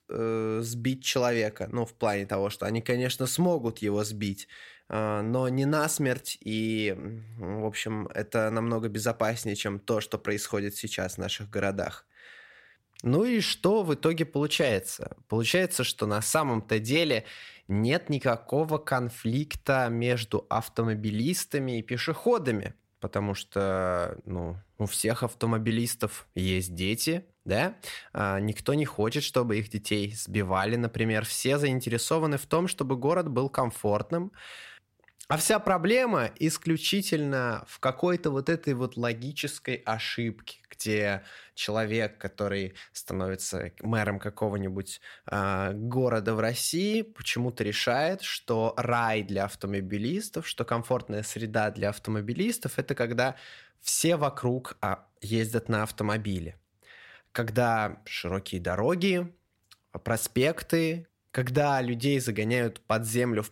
э, сбить человека. Ну, в плане того, что они, конечно, смогут его сбить, э, но не насмерть. И, в общем, это намного безопаснее, чем то, что происходит сейчас в наших городах. Ну и что в итоге получается? Получается, что на самом-то деле нет никакого конфликта между автомобилистами и пешеходами, потому что, ну, у всех автомобилистов есть дети, да? А никто не хочет, чтобы их детей сбивали. Например, все заинтересованы в том, чтобы город был комфортным. А вся проблема исключительно в какой-то вот этой вот логической ошибке, где человек, который становится мэром какого-нибудь э, города в России, почему-то решает, что рай для автомобилистов, что комфортная среда для автомобилистов ⁇ это когда все вокруг а, ездят на автомобиле, когда широкие дороги, проспекты когда людей загоняют под землю в